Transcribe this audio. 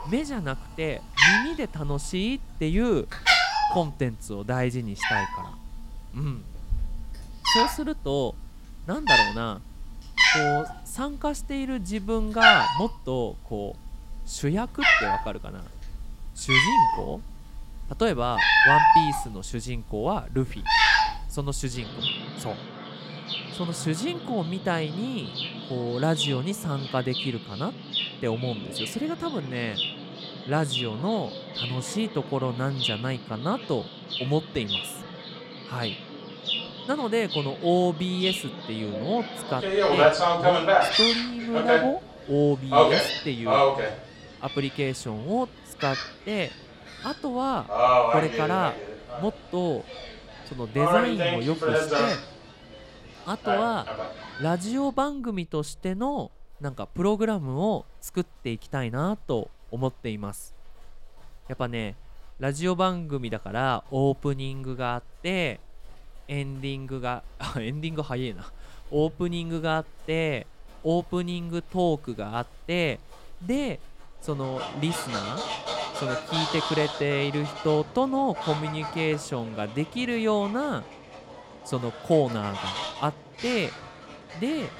目じゃなくて、耳で楽しいっていうコンテンツを大事にしたいから。うん、そうすると、なんだろうな。こう参加している自分がもっとこう主役ってわかるかな。主人公、例えばワンピースの主人公はルフィ。その主人公、そう、その主人公みたいに、こうラジオに参加できるかな。って思うんですよそれが多分ねラジオの楽しいところなんじゃななないいいかなと思っていますはい、なのでこの OBS っていうのを使ってストリームラボ OBS っていうアプリケーションを使ってあとはこれからもっとそのデザインを良くしてあとはラジオ番組としてのなんかプログラムを作ってていきたいなと思っていますやっぱねラジオ番組だからオープニングがあってエンディングが エンディング早いな オープニングがあってオープニングトークがあってでそのリスナーその聞いてくれている人とのコミュニケーションができるようなそのコーナーがあってで